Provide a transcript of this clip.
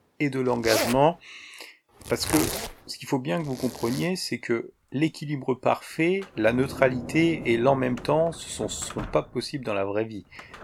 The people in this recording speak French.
et de l'engagement. Parce que, ce qu'il faut bien que vous compreniez, c'est que l'équilibre parfait, la neutralité et l'en même temps, ce ne sont, sont pas possibles dans la vraie vie.